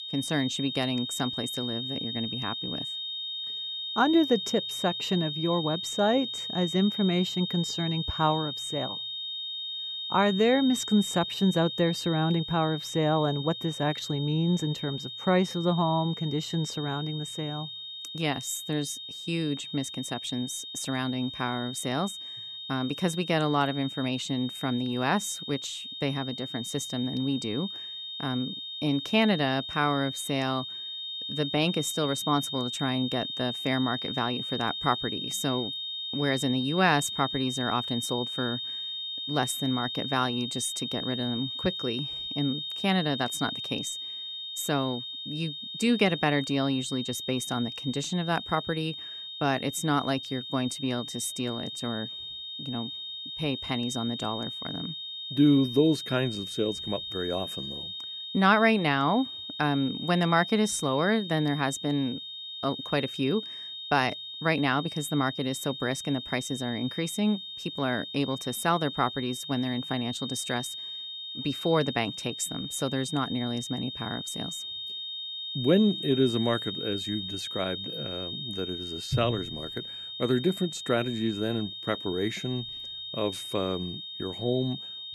concern should be getting someplace to live that you're going to be happy with under the tips section of your website as information concerning power of sale are there misconceptions out there surrounding power of sale and what this actually means in terms of price of the home conditions surrounding the sale Yes, there's huge misconceptions surrounding power of sales um, because we get a lot of information from the US, which they have a different system than we do. Um, in Canada, power of sale, the bank is still responsible to try and get the fair market value for that property. So, whereas in the US, properties are often sold for less than market value just to get rid of them quickly, in Canada, that's not the case. So, you do get a better deal usually just based on the condition of that property but it's not like you're going to be able to steal it or you know pay pennies on the dollar for them. do those kinds of sales come up very often though not right now um, when the market is slower then there has been uh, quite a few but right now because the market is so brisk and the prices are increasing people are able to sell their properties when they're in financial distress before the bank takes them so there's not nearly as many power of sales when it is a market as you've described uh, that it is a seller's market are there different strategies then in preparation of um, your home